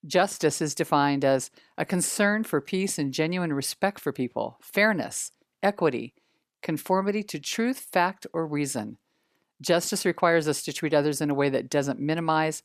Justice is defined as a concern for peace and genuine respect for people, fairness, equity, conformity to truth, fact, or reason. Justice requires us to treat others in a way that doesn't minimize,